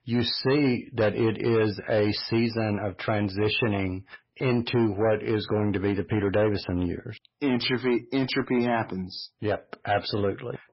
You see that it is a season of transitioning into what is going to be the Peter Davison years. Entropy, entropy happens. Yep. Absolutely.